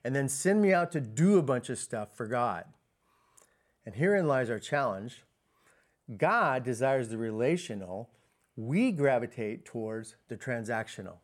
and then send me out to do a bunch of stuff for God. And herein lies our challenge God desires the relational, we gravitate towards the transactional.